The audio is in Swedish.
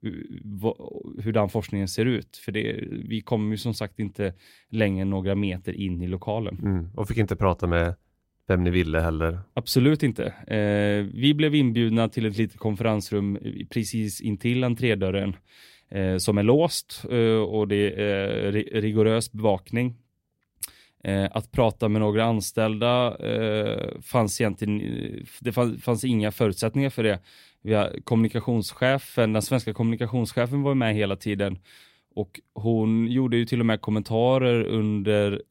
hur, hur den forskningen ser ut. För det, vi kommer ju som sagt inte längre några meter in i lokalen. Mm. Och fick inte prata med vem ni ville heller? Absolut inte. Eh, vi blev inbjudna till ett litet konferensrum precis intill entrédörren eh, som är låst eh, och det är eh, rigorös bevakning. Eh, att prata med några anställda eh, fanns det fanns, fanns inga förutsättningar för det. Vi har kommunikationschefen, den svenska kommunikationschefen var med hela tiden och hon gjorde ju till och med kommentarer under